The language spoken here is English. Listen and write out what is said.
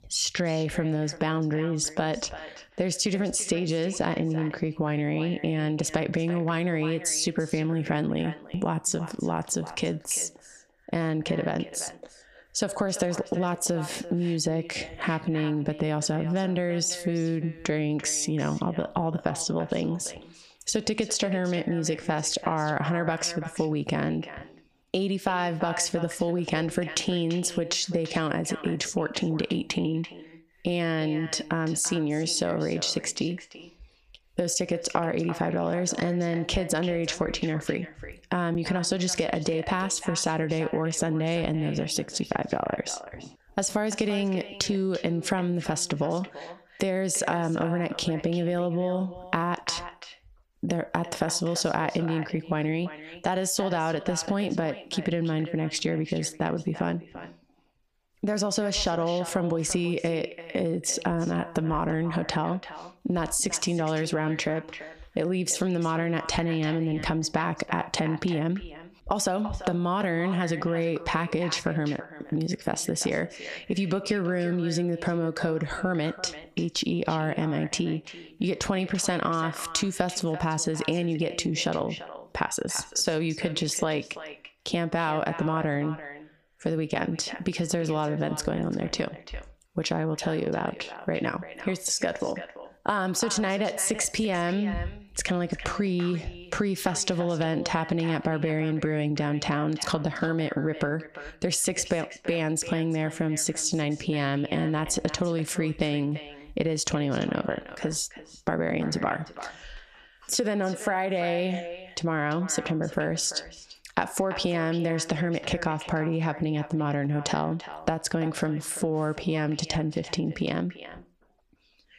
stray from those boundaries, but there's two different stages at Indian Creek Winery and despite being a winery, it's super family-friendly. Lots of lots of kids and kid events. So of course there's lots of music happening, but they also have vendors, food, drinks, you know, all the all the festival things. So, tickets to Hermit Music Fest are 100 bucks for the full weekend, 85 bucks for the full weekend for teens, which they count as age 14 to 18, and um, seniors, so over age 60. Those tickets are $85. And then kids under age 14 are free. Um, you can also just get a day pass for Saturday or Sunday, and those are $65. As far as getting to and from the festival, there's um, overnight camping available at. They're at the festival, so at Indian Creek Winery. That is sold out at this point, but keep it in mind for next year because that would be fun. There's also a shuttle from Boise, it, it's um, at the Modern Hotel, and that's $16 round trip. It leaves from the Modern at 10 a.m. and then comes back at 10 p.m. Also, the Modern has a great package for Hermit Music Fest this year. If you book your room using the promo code HERMIT, H E R M I T, you get twenty percent off two festival passes, and you get two shuttle passes. So you could just like camp out at the modern for the weekend because there's a lot of events going on there too, which I will tell you about right now. Here's the schedule. Um, so tonight at six p.m., it's kind of like a pre pre festival event happening at Barbarian Brewing downtown. It's called the Hermit Ripper. There's six ba- bands playing there from six to nine p.m., and that's a totally free thing. It is twenty one and over because Barbarians a Bar. So then on Friday, tomorrow, September first, at four PM, there's the Hermit kickoff party happening at the Modern Hotel. That's going from four PM to 10, 15 PM.